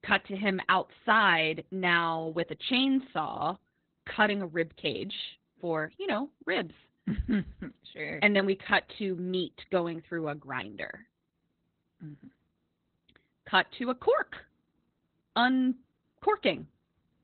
Cut to him outside now with a chainsaw, cutting a rib cage for you know ribs. sure. And then we cut to meat going through a grinder. Mm-hmm. Cut to a cork. Un working.